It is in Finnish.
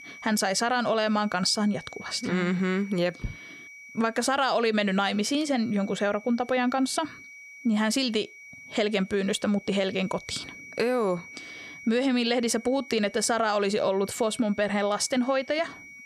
hän sai Saran olemaan kanssaan jatkuvasti. Mm-hmm, jep vaikka Sara oli mennyt naimisiin sen jonkun seurakuntapojan kanssa, niin hän silti Helken pyynnöstä muutti Helken kotiin. Eww. Myöhemmin lehdissä puhuttiin, että Sara olisi ollut Fosmon perheen lastenhoitaja,